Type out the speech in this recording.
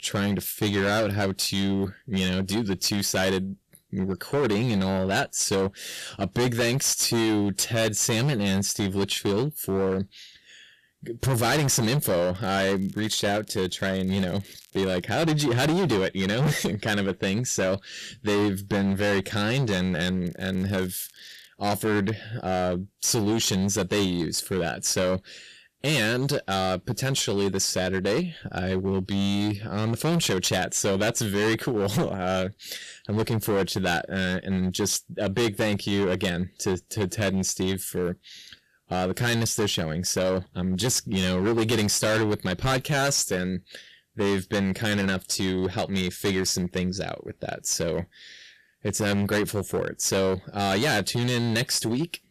trying to figure out how to you know do the two-sided recording and all that so a big thanks to ted salmon and steve litchfield for providing some info i reached out to try and you know be like how did you how do you do it you know kind of a thing so they've been very kind and and and have offered uh solutions that they use for that so and uh, potentially this Saturday, I will be on the phone show chat. So that's very cool. Uh, I'm looking forward to that. Uh, and just a big thank you again to, to Ted and Steve for uh, the kindness they're showing. So I'm just you know really getting started with my podcast, and they've been kind enough to help me figure some things out with that. So it's I'm grateful for it. So uh, yeah, tune in next week